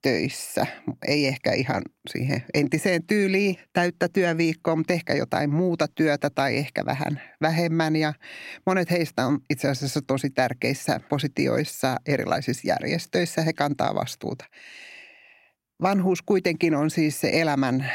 Töissä. Ei ehkä ihan siihen entiseen tyyliin täyttä työviikkoa, mutta ehkä jotain muuta työtä tai ehkä vähän vähemmän. Ja monet heistä on itse asiassa tosi tärkeissä positioissa erilaisissa järjestöissä. He kantaa vastuuta. Vanhuus kuitenkin on siis se elämän